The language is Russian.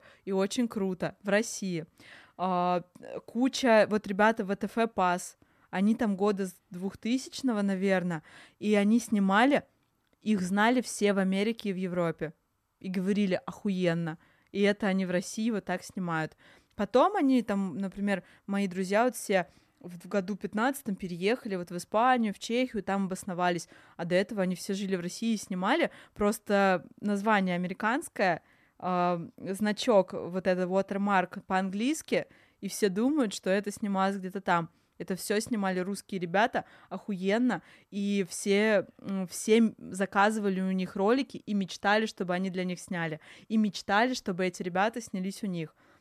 и очень круто, в России. Куча, вот ребята в АТФ ПАС, они там года с 2000-го, наверное, и они снимали, их знали все в Америке и в Европе, и говорили охуенно, и это они в России вот так снимают. Потом они там, например, мои друзья вот все, в году 15 переехали вот в Испанию, в Чехию, и там обосновались а до этого они все жили в России и снимали просто название американское э, значок, вот это watermark по-английски, и все думают, что это снималось где-то там, это все снимали русские ребята, охуенно и все, все заказывали у них ролики и мечтали, чтобы они для них сняли и мечтали, чтобы эти ребята снялись у них